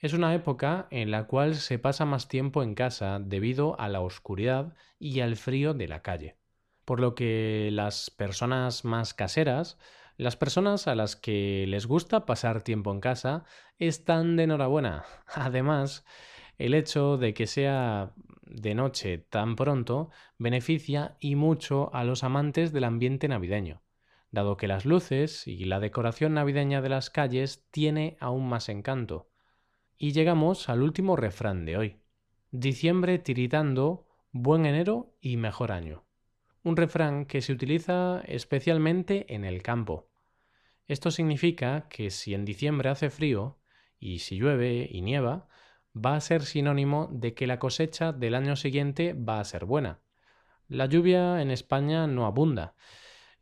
Es una época en la cual se pasa más tiempo en casa debido a la oscuridad y al frío de la calle. Por lo que las personas más caseras, las personas a las que les gusta pasar tiempo en casa, están de enhorabuena. Además, el hecho de que sea de noche tan pronto beneficia y mucho a los amantes del ambiente navideño, dado que las luces y la decoración navideña de las calles tiene aún más encanto. Y llegamos al último refrán de hoy. Diciembre tiritando, buen enero y mejor año. Un refrán que se utiliza especialmente en el campo. Esto significa que si en diciembre hace frío y si llueve y nieva, va a ser sinónimo de que la cosecha del año siguiente va a ser buena. La lluvia en España no abunda